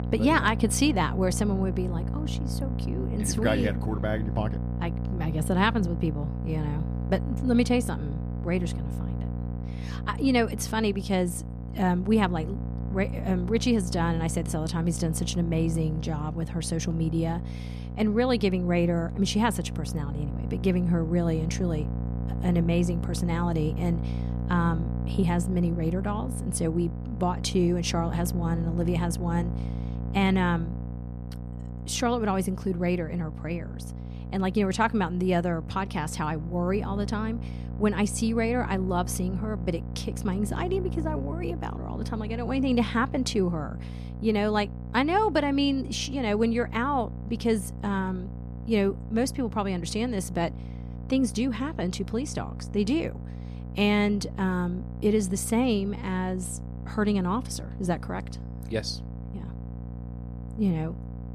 but yeah, yeah, I could see that where someone would be like, "Oh, she's so cute and, and you sweet." Forgot you had a quarterback in your pocket. I I guess that happens with people, you know. But let me tell you something. Raider's going to find it. I, you know, it's funny because um, we have like um, Richie has done, and I say this all the time. He's done such an amazing job with her social media, and really giving Raider. I mean, she has such a personality anyway, but giving her really and truly. An amazing personality, and um, he has many Raider dolls. And so we bought two, and Charlotte has one, and Olivia has one. And um, Charlotte would always include Raider in her prayers. And, like, you know, we're talking about in the other podcast how I worry all the time. When I see Raider, I love seeing her, but it kicks my anxiety because I worry about her all the time. Like, I don't want anything to happen to her, you know, like, I know, but I mean, she, you know, when you're out, because, um, you know, most people probably understand this, but. Things do happen to police dogs. They do. And um, it is the same as hurting an officer. Is that correct? Yes. Yeah. You know.